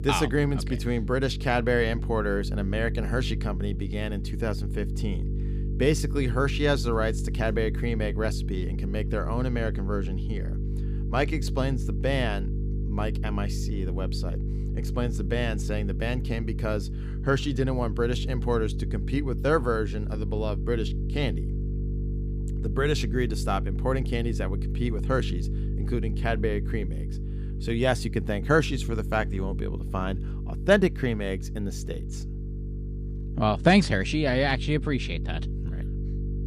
Disagreements oh, okay. between British Cadbury importers and American Hershey Company began in 2015. Basically, Hershey has the rights to Cadbury cream egg recipe and can make their own American version here. Mike explains the ban, Mike M.I.C., the website explains the ban, saying the ban came because Hershey didn't want British importers to compete with their version of the beloved British candy. The British agreed to stop importing candies that would compete with Hershey's, including Cadbury cream eggs. So, yes, you can thank Hershey's for the fact that you won't be able to find authentic cream eggs in the States. Well, thanks, Hershey. I actually appreciate that. Right.